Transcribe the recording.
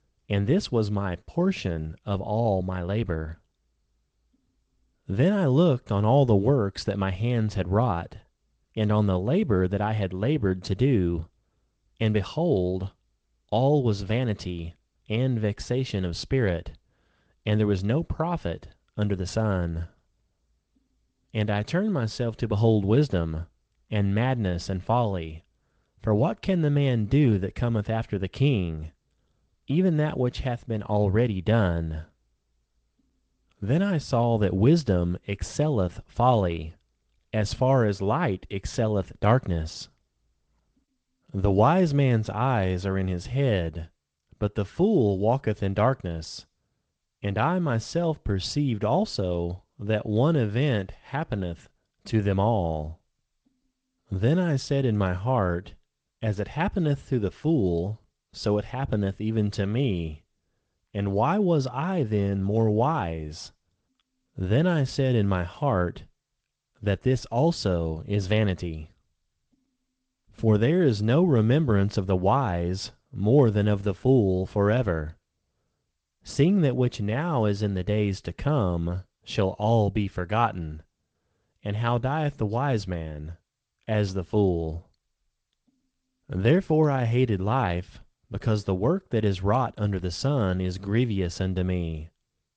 and this was my portion of all my labor. Then I looked on all the works that my hands had wrought, and on the labor that I had labored to do, and behold, all was vanity and vexation of spirit, and there was no profit under the sun And I turned myself to behold wisdom, and madness and folly, for what can the man do that cometh after the king, even that which hath been already done? Then I saw that wisdom excelleth folly, as far as light excelleth darkness. The wise man's eyes are in his head, but the fool walketh in darkness. And I myself perceived also that one event happeneth to them all. Then I said in my heart, As it happeneth to the fool, so it happeneth even to me. And why was I then more wise? Then I said in my heart, That this also is vanity. For there is no remembrance of the wise more than of the fool forever. Seeing that which now is in the days to come shall all be forgotten. And how dieth the wise man? As the fool. Therefore I hated life. Because the work that is wrought under the sun is grievous unto me,